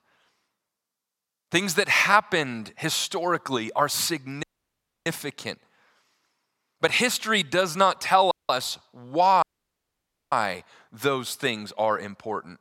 Things that happened historically are significant. But history does not tell us why those things are important